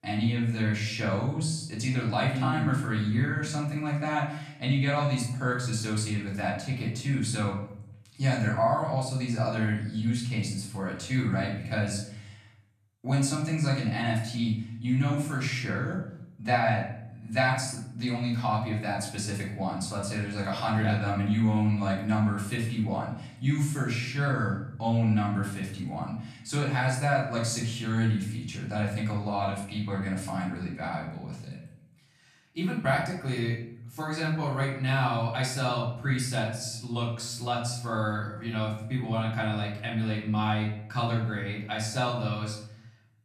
any of their shows. It's either lifetime mm. or for a year or something like that, and you get all these perks associated with that ticket too. So, yeah, there are also these other use cases for it too, right? Because when something's like an NFT, you know for sure that that's the only copy of that specific one. So let's say there's like a hundred yeah. of them and you own like number fifty-one. You for sure own number fifty-one. So it has that like security feature that I think a lot of people are gonna find really valuable with it. Even practically, for example, right now I sell presets, looks, sluts for, you know, if people wanna kinda like emulate my color grade, I sell those.